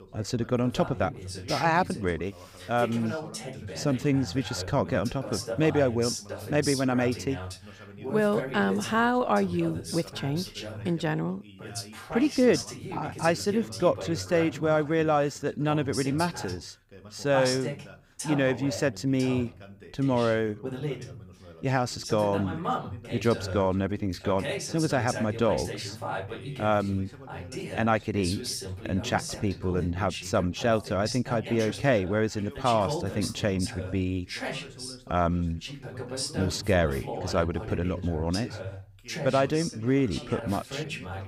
i've sort of got on top of that but i haven't really um some things we just can't get on top of. Maybe I will, maybe when I'm 80. Well, um, how are you with change in general? Pretty good. I, I sort of got to a stage where I realized that none of it really matters. So, you know, if you said to me tomorrow, your house is gone, your job's gone, everything's gone, as long as I have my dogs um, and I could eat and chat to people and have some shelter I think I'd be okay whereas in the past I think change would be um more scary because I would have put a lot more on it but I don't really put much